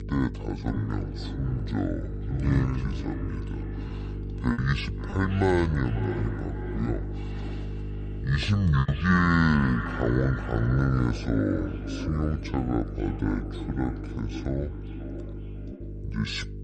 10대 5명 숨져 네. 이 기사입니다. 128만여 명이 봤고요. 26일 강원 강릉에서 승용차가 바다에 추락해서 이제